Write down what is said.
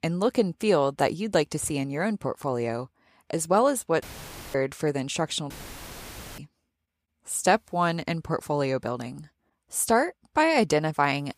and look and feel that you'd like to see in your own portfolio, as well as what's standard for the instructional Step one in portfolio building start by identifying